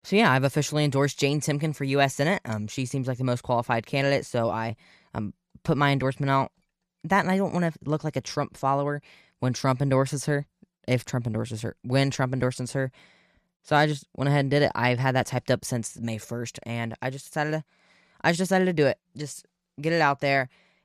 So, yeah, I've officially endorsed Jane Timken for U.S. Senate. Um, she seems like the most qualified candidate. So, I um, put my endorsement out. That and I don't want to look like a Trump follower when Trump endorses her. If Trump endorses her. When Trump endorses her. So, I just went ahead and did it. I've had that typed up since May 1st. And I just decided to, I just decided to do it. Just get it out there